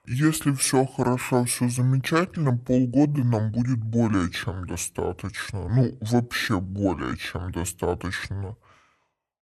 Если все хорошо, все замечательно, полгода нам будет более чем достаточно. Ну, вообще более чем достаточно.